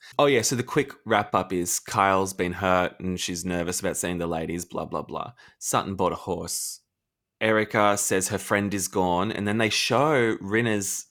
Oh, yeah. So, the quick wrap up is Kyle's been hurt and she's nervous about seeing the ladies, blah blah blah. Sutton bought a horse, Erica says her friend is gone, and then they show Rinna's